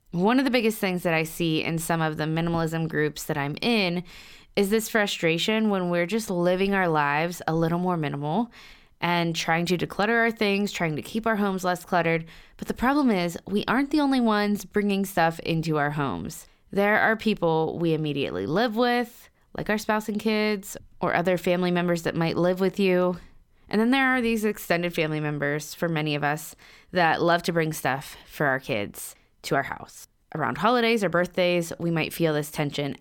One of the biggest things that I see in some of the minimalism groups that I'm in is this frustration when we're just living our lives a little more minimal and trying to declutter our things, trying to keep our homes less cluttered. But the problem is, we aren't the only ones bringing stuff into our homes. There are people we immediately live with, like our spouse and kids, or other family members that might live with you. And then there are these extended family members, for many of us, that love to bring stuff for our kids to our house. Around holidays or birthdays, we might feel this tension